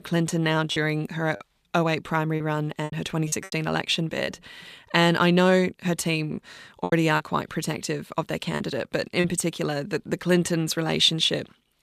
clinton now during her 08 primary run and her 2016 election bid and i know her team already are quite protective of their candidate but in particular the, the clintons relationship